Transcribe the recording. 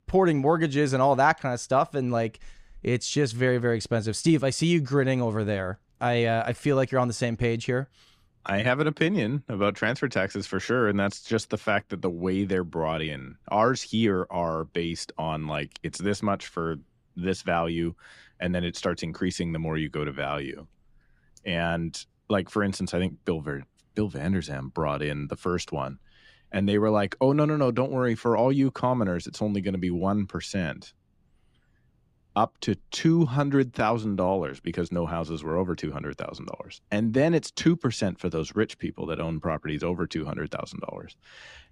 porting mortgages and all that kind of stuff and like it's just very very expensive. Steve, I see you grinning over there. I uh, I feel like you're on the same page here. I have an opinion about transfer taxes for sure and that's just the fact that the way they're brought in, ours here are based on like it's this much for this value and then it starts increasing the more you go to value. And like for instance, I think Bill Ver Bill Vanderzam brought in the first one and they were like, oh, no, no, no, don't worry. For all you commoners, it's only going to be 1% up to $200,000 because no houses were over $200,000. And then it's 2% for those rich people that own properties over